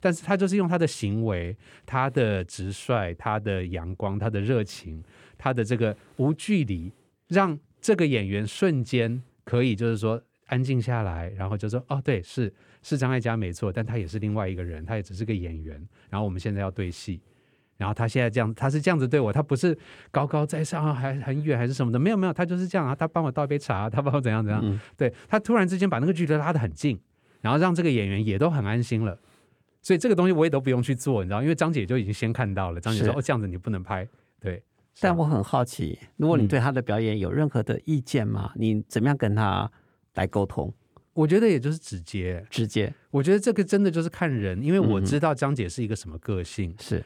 但是他就是用他的行为、他的直率、他的阳光、他的热情、他的这个无距离，让这个演员瞬间可以就是说安静下来，然后就说哦，对，是是张艾嘉没错，但他也是另外一个人，他也只是个演员，然后我们现在要对戏。然后他现在这样，他是这样子对我，他不是高高在上、啊，还很远还是什么的，没有没有，他就是这样啊，他帮我倒一杯茶、啊，他帮我怎样怎样，对他突然之间把那个距离拉得很近，然后让这个演员也都很安心了，所以这个东西我也都不用去做，你知道，因为张姐就已经先看到了，张姐说哦这样子你不能拍，对，但我很好奇，如果你对他的表演有任何的意见嘛，你怎么样跟他来沟通？我觉得也就是直接，直接。我觉得这个真的就是看人，因为我知道张姐是一个什么个性，是、